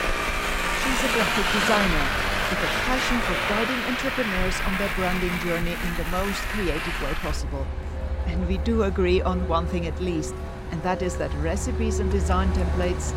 She's a graphic designer with a passion for guiding entrepreneurs on their branding journey in the most creative way possible. And we do agree on one thing at least. And that is that recipes and design templates